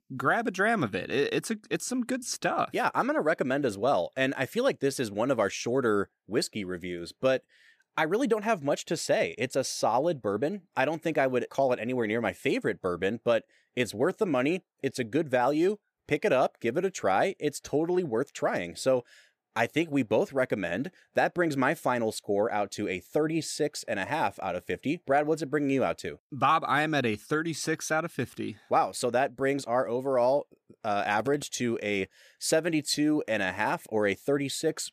grab a dram of it. it it's a, it's some good stuff. Yeah, I'm gonna recommend as well. And I feel like this is one of our shorter whiskey reviews, but I really don't have much to say. It's a solid bourbon. I don't think I would call it anywhere near my favorite bourbon, but it's worth the money. It's a good value pick it up, give it a try. It's totally worth trying. So, I think we both recommend. That brings my final score out to a 36 and a half out of 50. Brad, what's it bringing you out to? Bob, I am at a 36 out of 50. Wow. So that brings our overall uh, average to a 72 and a half or a